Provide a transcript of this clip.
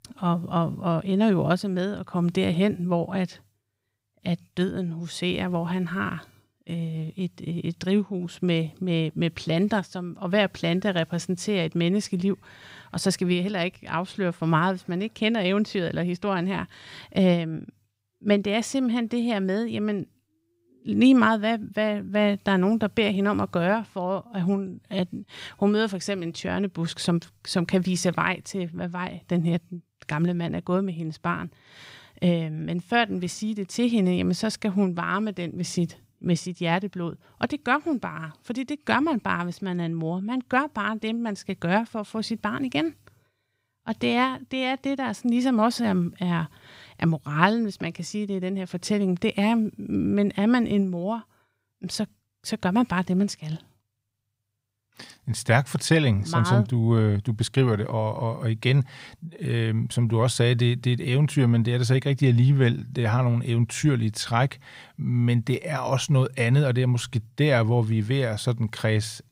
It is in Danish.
Og, og, og ender jo også med at komme derhen, hvor at, at døden, hun hvor han har... Et, et, et drivhus med, med, med planter, som, og hver plante repræsenterer et menneskeliv. Og så skal vi heller ikke afsløre for meget, hvis man ikke kender eventyret eller historien her. Øhm, men det er simpelthen det her med, jamen lige meget, hvad, hvad, hvad der er nogen, der beder hende om at gøre, for at hun, at hun møder for eksempel en tørnebusk, som, som kan vise vej til, hvad vej den her gamle mand er gået med hendes barn. Øhm, men før den vil sige det til hende, jamen så skal hun varme den ved sit med sit hjerteblod. Og det gør hun bare, fordi det gør man bare, hvis man er en mor. Man gør bare det, man skal gøre for at få sit barn igen. Og det er det, er det der ligesom også er, er, er moralen, hvis man kan sige det i den her fortælling. Det er, men er man en mor, så, så gør man bare det, man skal. En stærk fortælling, sådan, som, du, du, beskriver det. Og, og, og igen, øh, som du også sagde, det, det, er et eventyr, men det er det så ikke rigtig alligevel. Det har nogle eventyrlige træk, men det er også noget andet, og det er måske der, hvor vi er ved at sådan kredse